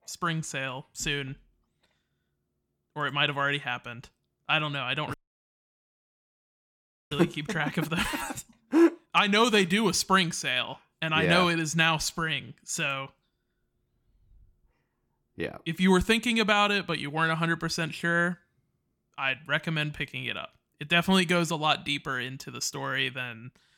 spring sale soon or it might have already happened i don't know i don't really keep track of that <them. laughs> i know they do a spring sale and I yeah. know it is now spring. So, yeah. If you were thinking about it, but you weren't 100% sure, I'd recommend picking it up. It definitely goes a lot deeper into the story than